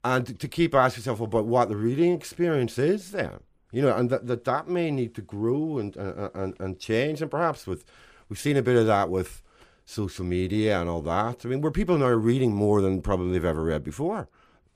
And to keep asking yourself about well, what the reading experience is, then, you know, and that that, that may need to grow and and, and and change. And perhaps with, we've seen a bit of that with social media and all that. I mean, where people now are reading more than probably they've ever read before,